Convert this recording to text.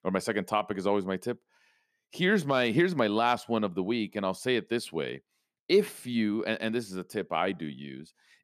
or my second topic is always my tip. Here's my here's my last one of the week, and I'll say it this way: if you and, and this is a tip I do use,